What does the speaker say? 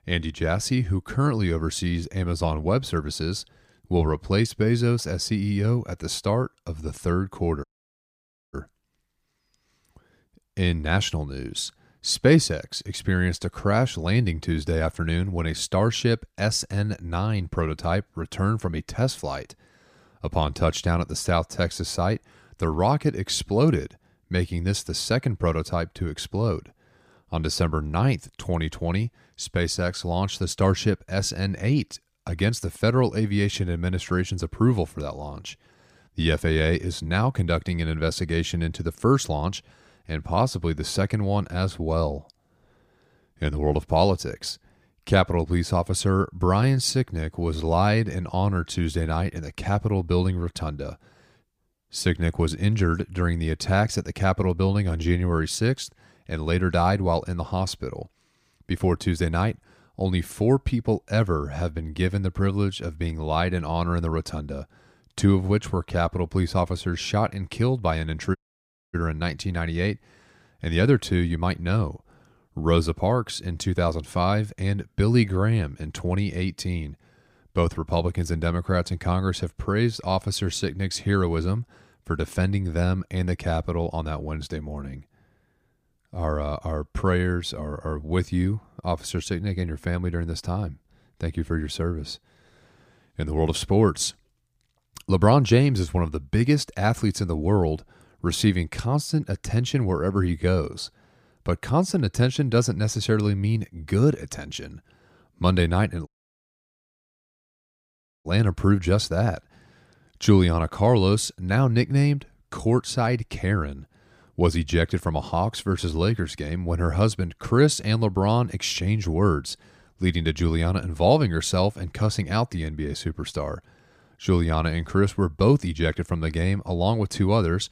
Andy Jassy, who currently oversees Amazon Web Services, will replace Bezos as CEO at the start of the third quarter. In national news SpaceX experienced a crash landing Tuesday afternoon when a Starship SN9 prototype returned from a test flight. Upon touchdown at the South Texas site, the rocket exploded, making this the second prototype to explode. On December 9, 2020, SpaceX launched the Starship SN 8 against the Federal Aviation Administration's approval for that launch. The FAA is now conducting an investigation into the first launch and possibly the second one as well. In the world of politics, Capitol Police Officer Brian Sicknick was lied in honor Tuesday night in the Capitol Building Rotunda. Sicknick was injured during the attacks at the Capitol Building on January 6th and later died while in the hospital. Before Tuesday night, only four people ever have been given the privilege of being lied in honor in the Rotunda, two of which were Capitol Police officers shot and killed by an intruder in 1998, and the other two you might know. Rosa Parks in 2005, and Billy Graham in 2018. Both Republicans and Democrats in Congress have praised Officer Sicknick's heroism for defending them and the Capitol on that Wednesday morning. Our uh, our prayers are, are with you, Officer Sicknick, and your family during this time. Thank you for your service. In the world of sports, LeBron James is one of the biggest athletes in the world, receiving constant attention wherever he goes. But constant attention doesn't necessarily mean good attention. Monday night in Atlanta proved just that. Juliana Carlos, now nicknamed Courtside Karen, was ejected from a Hawks versus Lakers game when her husband Chris and LeBron exchanged words, leading to Juliana involving herself and cussing out the NBA superstar. Juliana and Chris were both ejected from the game along with two others,